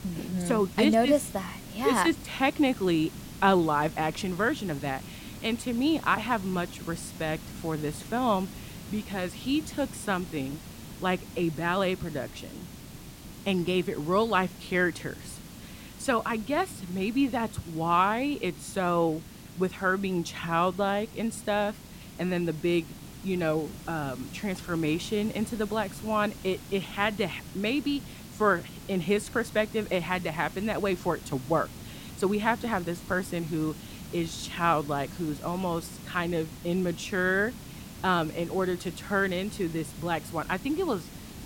So I noticed is, that. Yeah. This is technically. A live action version of that. And to me, I have much respect for this film because he took something like a ballet production and gave it real life characters. So I guess maybe that's why it's so with her being childlike and stuff, and then the big you know um transformation into the black swan it it had to ha- maybe for in his perspective it had to happen that way for it to work so we have to have this person who is childlike who's almost kind of immature um, in order to turn into this black swan i think it was